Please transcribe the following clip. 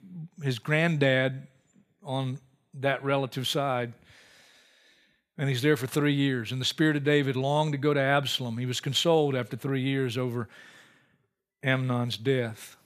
his granddad on that relative side, and he's there for three years. And the spirit of David longed to go to Absalom. He was consoled after three years over Amnon's death.